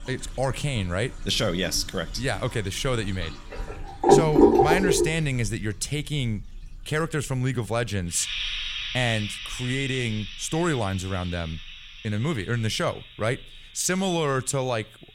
it's Arcane, right? The show, yes, correct. Yeah, okay, the show that you made. So my understanding is that you're taking characters from League of Legends and creating storylines around them in a movie or in the show, right? Similar to like